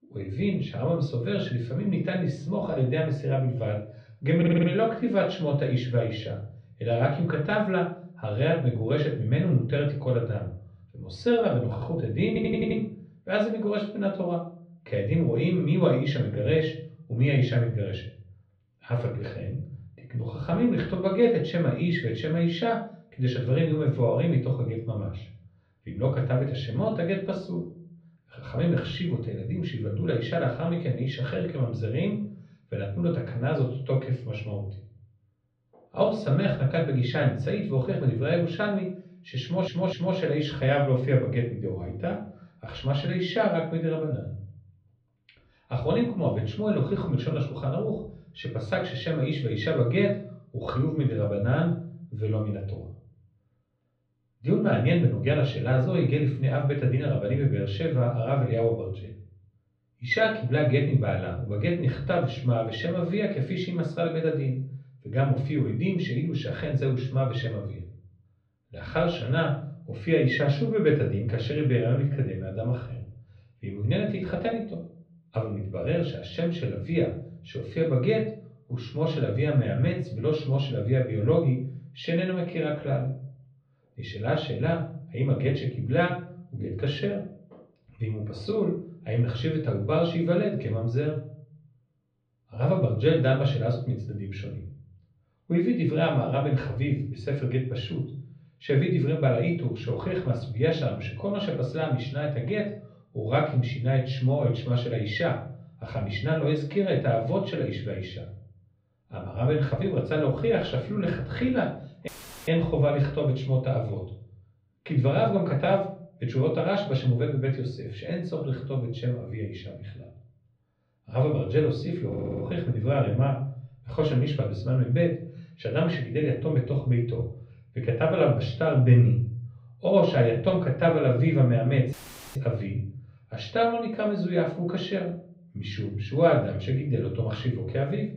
הוא הבין שהרמב״ם סובר שלפעמים ניתן לסמוך על ידי המסירה בלבד, גם ללא כתיבת שמות האיש והאישה, אלא רק אם כתב לה, הרי את מגורשת ממנו מותרת לכל אדם, ומוסר לה בנוכחות עדים, ואז היא מגורשת מן התורה, כי העדים רואים מיהו האיש המגרש ומי האישה מתגרשת. אף על פי כן, תקנו חכמים לכתוב בגט את שם האיש ואת שם האישה, כדי שהדברים יהיו מבוארים מתוך הגט ממש. ואם לא כתב את השמות, הגט פסול. וחכמים החשיבו את הילדים שיוולדו לאישה לאחר מכן מאיש אחר כממזרים, ונתנו לו תקנה זאת תוקף משמעותי. האור שמח נקט בגישה אמצעית והוכיח מדברי הירושלמי, ששמו של האיש חייב להופיע בגט מדאורייתא, אך שמה של האישה רק מדי רבנן. אחרונים כמו הבית שמואל הוכיחו מלשון לשולחן ערוך, שפסק ששם האיש והאישה בגט הוא חיוב מדי רבנן ולא מן התורה. דיון מעניין בנוגע לשאלה הזו הגיע לפני אב בית הדין הרבני בבאר שבע, הרב אליהו אברג'ל. אישה קיבלה גט מבעלה ובגט נכתב שמה ושם אביה כפי שהיא מסרה לבית הדין, וגם הופיעו עדים שהעידו שאכן זהו שמה ושם אביה. לאחר שנה הופיעה אישה שוב בבית הדין כאשר היא בהיריון מתקדם מאדם אחר, והיא מעוניינת להתחתן איתו. אבל מתברר שהשם של אביה שהופיע בגט הוא שמו של אביה המאמץ ולא שמו של אביה הביולוגי שאיננה מכירה כלל. נשאלה השאלה האם הגט שקיבלה הוא גט כשר? ואם הוא פסול, האם נחשיב את העובר שייוולד כממזר? הרב אברג'ל דן בשאלה זאת מצדדים שונים. הוא הביא דברי המהרה בן חביב בספר גט פשוט שהביא דברי בעל האיתור שהוכיח מהסוגיה שלנו שכל מה שפסלה המשנה את הגט הוא רק אם שינה את שמו או את שמה של האישה, אך המשנה לא הזכירה את האבות של האיש והאישה. המרב בן חביב רצה להוכיח שאפילו לכתחילה אין חובה לכתוב את שמות האבות. כי דבריו גם כתב בתשובות הרשב"א שמובאת בבית יוסף שאין צורך לכתוב את שם אבי האישה בכלל. הרב אברג'ל הוסיף להוכיח מדברי הרמ"א בחושן משפט בסמן מ"ב שאדם שגידל יתום בתוך ביתו וכתב עליו בשטר "בני", או שהיתום כתב על אביו המאמץ "אבי", השטר לא נקרא מזויף והוא כשר, משום שהוא האדם שגידל אותו מחשיבו כאביו.